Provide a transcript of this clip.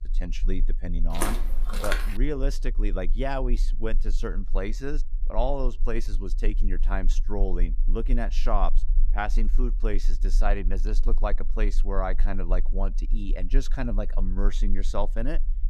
potentially depending on but realistically like yeah we went to certain places but all those places was taking your time strolling looking at shops passing food places deciding does this look like a place where i kind of like want to eat and just kind of like immersing yourself in it